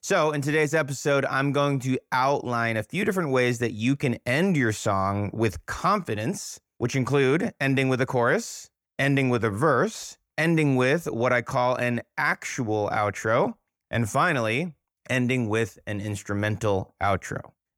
So, in today's episode, I'm going to outline a few different ways that you can end your song with confidence, which include ending with a chorus, ending with a verse, ending with what I call an actual outro, and finally, ending with an instrumental outro.